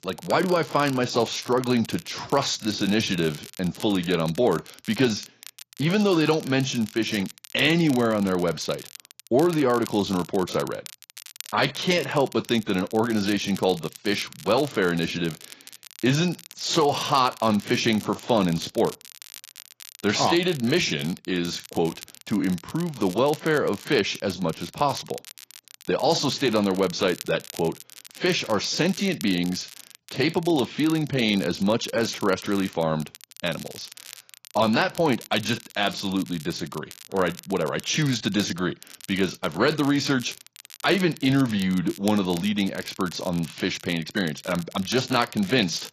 Like why do I find myself struggling to trust this initiative and fully get on board? Because even though they don't mention fishing anywhere on their website or the articles and reports I read, I can't help but think that an organization called the Fish Welfare Initiative isn't so hot on fishing for fun and sport. Their stated oh. mission is, "quote, to improve the welfare of fish as much as possible." they also stated on their website that quote fish are sentient beings capable of feeling pain as much as terrestrially farmed animals on that point i just absolutely disagree or I, whatever i choose to disagree because i've read the research i even interviewed one of the leading experts on fish pain experience and i'm, I'm just not convinced